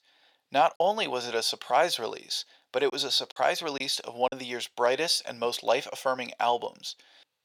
Not only was it a surprise release, but it was a surprise release of one of the year's brightest and most life-affirming albums.